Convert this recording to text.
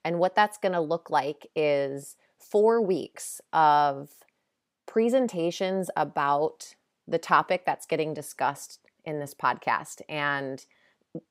and what that's going to look like is four weeks of Presentations about the topic that's getting discussed in this podcast and